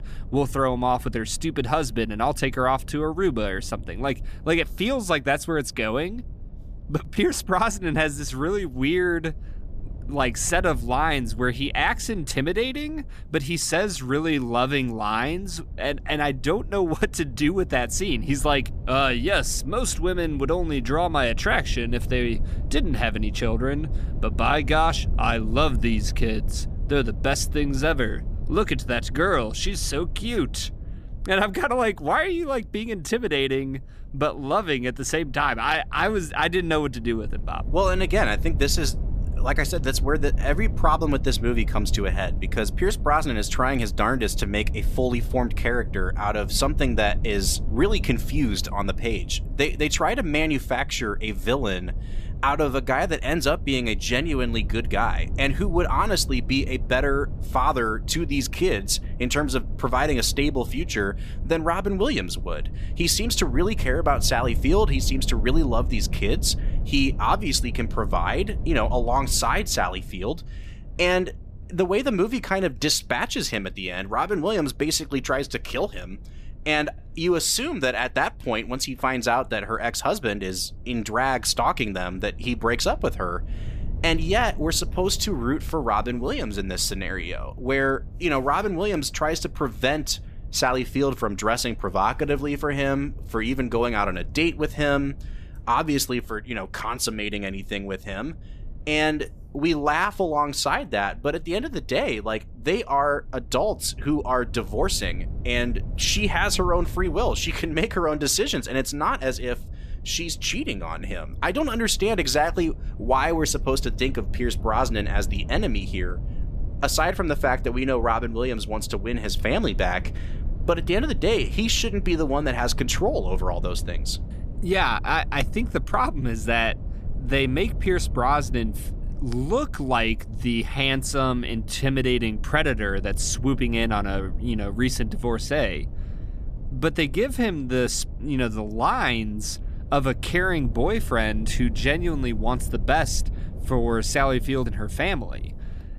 we'll throw him off with their stupid husband and I'll take her off to Aruba or something." Like like it feels like that's where it's going. But Pierce Brosnan has this really weird like set of lines where he acts intimidating, but he says really loving lines, and and I don't know what to do with that scene. He's like, uh, yes, most women would only draw my attraction if they didn't have any children, but by gosh, I love these kids. They're the best things ever. Look at that girl; she's so cute. And I'm kind of like, why are you like being intimidating but loving at the same time? I I was I didn't know what to do with it, Bob. Well, and again, I think this is. Like I said, that's where the, every problem with this movie comes to a head because Pierce Brosnan is trying his darndest to make a fully formed character out of something that is really confused on the page they they try to manufacture a villain. Out of a guy that ends up being a genuinely good guy, and who would honestly be a better father to these kids in terms of providing a stable future than Robin Williams would. He seems to really care about Sally Field. He seems to really love these kids. He obviously can provide, you know, alongside Sally Field. And the way the movie kind of dispatches him at the end, Robin Williams basically tries to kill him and you assume that at that point once he finds out that her ex-husband is in drag stalking them that he breaks up with her and yet we're supposed to root for Robin Williams in this scenario where you know Robin Williams tries to prevent Sally Field from dressing provocatively for him for even going out on a date with him obviously for you know consummating anything with him and we laugh alongside that. But at the end of the day, like they are adults who are divorcing, and she has her own free will. She can make her own decisions. And it's not as if she's cheating on him. I don't understand exactly why we're supposed to think of Pierce Brosnan as the enemy here, aside from the fact that we know Robin Williams wants to win his family back. But at the end of the day, he shouldn't be the one that has control over all those things. Yeah, I, I think the problem is that they make pierce brosnan f- look like the handsome intimidating predator that's swooping in on a you know recent divorcée but they give him the you know the lines of a caring boyfriend who genuinely wants the best for sally field and her family